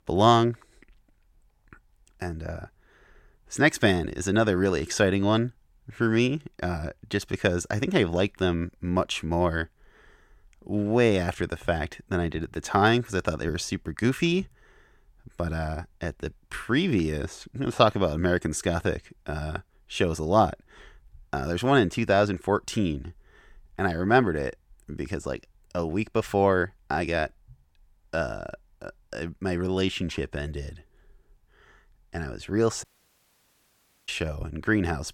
Belong, and uh, this next band is another really exciting one for me, uh, just because i think i liked them much more way after the fact than i did at the time, because i thought they were super goofy. but uh, at the previous, let's talk about american scathic uh, shows a lot. Uh, there's one in 2014, and i remembered it because like a week before i got uh, uh, my relationship ended. and i was real sad, this show, and